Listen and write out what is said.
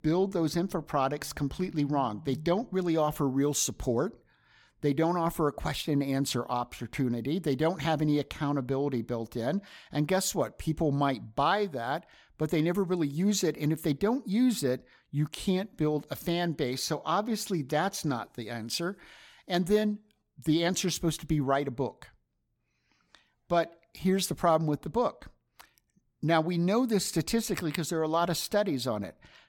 build those info products completely wrong. They don't really offer real support. They don't offer a question and answer opportunity. They don't have any accountability built in. And guess what? People might buy that, but they never really use it. And if they don't use it, you can't build a fan base. So obviously that's not the answer. And then the answer is supposed to be write a book. But here's the problem with the book. Now we know this statistically because there are a lot of studies on it.